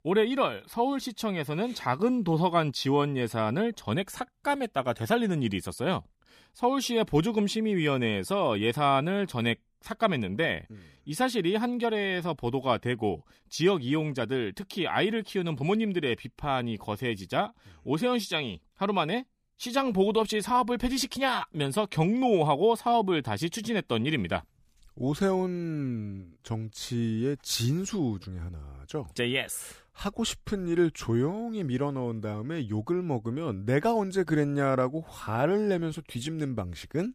올해 1월 서울 시청에서는 작은 도서관 지원 예산을 전액 삭감했다가 되살리는 일이 있었어요. 서울시의 보조금 심의위원회에서 예산을 전액 삭감했는데 음. 이 사실이 한겨레에서 보도가 되고 지역 이용자들 특히 아이를 키우는 부모님들의 비판이 거세지자 음. 오세현 시장이 하루 만에 시장 보고도 없이 사업을 폐지시키냐면서 경로하고 사업을 다시 추진했던 일입니다. 오세훈 정치의 진수 중에 하나죠 하고 싶은 일을 조용히 밀어넣은 다음에 욕을 먹으면 내가 언제 그랬냐라고 화를 내면서 뒤집는 방식은